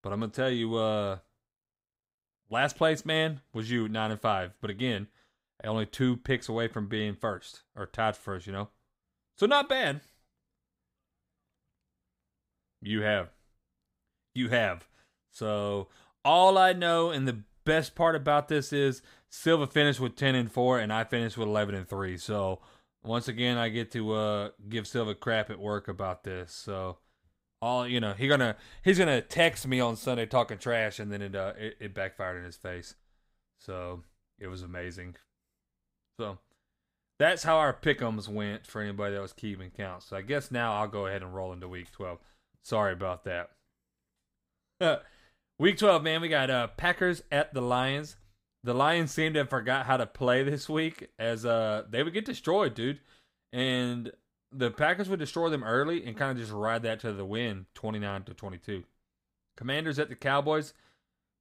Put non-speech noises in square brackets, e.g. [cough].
but i'm going to tell you uh, last place man was you 9 and 5 but again only two picks away from being first or tied first you know so not bad. You have, you have. So all I know, and the best part about this is, Silva finished with ten and four, and I finished with eleven and three. So once again, I get to uh, give Silva crap at work about this. So all you know, he gonna he's gonna text me on Sunday talking trash, and then it uh, it, it backfired in his face. So it was amazing. So that's how our pickums went for anybody that was keeping count so i guess now i'll go ahead and roll into week 12 sorry about that [laughs] week 12 man we got uh, packers at the lions the lions seem to have forgot how to play this week as uh, they would get destroyed dude and the packers would destroy them early and kind of just ride that to the win 29 to 22 commanders at the cowboys